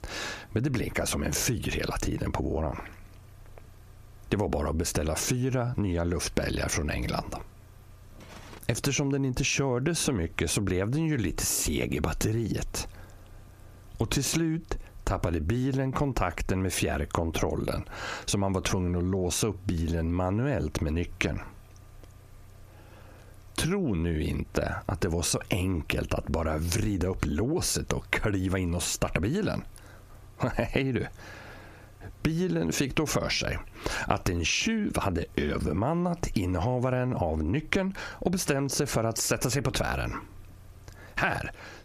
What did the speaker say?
Men det blinkar som en fyr hela tiden på våran. Det var bara att beställa fyra nya luftbälgar från England. Eftersom den inte körde så mycket så blev den ju lite seg i batteriet. Och till slut tappade bilen kontakten med fjärrkontrollen. Så man var tvungen att låsa upp bilen manuellt med nyckeln. Tro nu inte att det var så enkelt att bara vrida upp låset och kliva in och starta bilen. Nej hey du! Bilen fick då för sig att en tjuv hade övermannat innehavaren av nyckeln och bestämt sig för att sätta sig på tvären. Här